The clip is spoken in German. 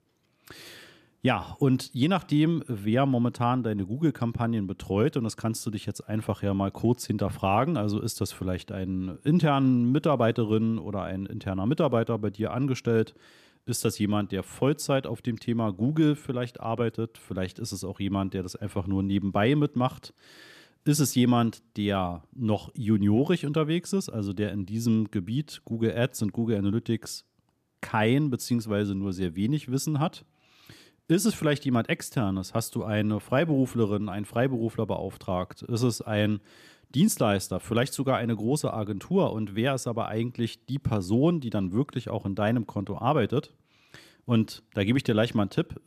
Ja, und je nachdem, wer momentan deine Google-Kampagnen betreut, und das kannst du dich jetzt einfach ja mal kurz hinterfragen, also ist das vielleicht eine interne Mitarbeiterin oder ein interner Mitarbeiter bei dir angestellt? Ist das jemand, der Vollzeit auf dem Thema Google vielleicht arbeitet? Vielleicht ist es auch jemand, der das einfach nur nebenbei mitmacht. Ist es jemand, der noch juniorisch unterwegs ist, also der in diesem Gebiet Google Ads und Google Analytics kein beziehungsweise nur sehr wenig Wissen hat? Ist es vielleicht jemand externes? Hast du eine Freiberuflerin, einen Freiberufler beauftragt? Ist es ein Dienstleister, vielleicht sogar eine große Agentur? Und wer ist aber eigentlich die Person, die dann wirklich auch in deinem Konto arbeitet? Und da gebe ich dir gleich mal einen Tipp,